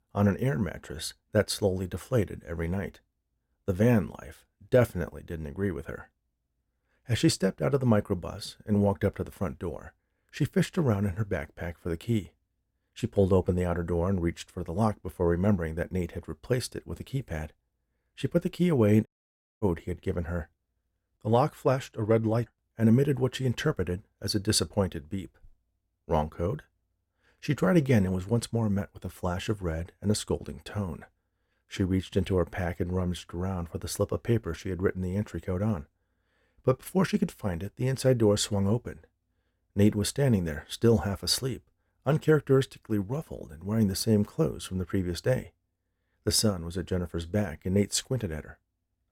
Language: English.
on an air mattress that slowly deflated every night. The van life definitely didn't agree with her. As she stepped out of the microbus and walked up to the front door, she fished around in her backpack for the key. She pulled open the outer door and reached for the lock before remembering that Nate had replaced it with a keypad. She put the key away and code he had given her. The lock flashed a red light and emitted what she interpreted as a disappointed beep. Wrong code? She tried again and was once more met with a flash of red and a scolding tone. She reached into her pack and rummaged around for the slip of paper she had written the entry code on. But before she could find it, the inside door swung open. Nate was standing there, still half asleep, uncharacteristically ruffled and wearing the same clothes from the previous day. The sun was at Jennifer's back and Nate squinted at her.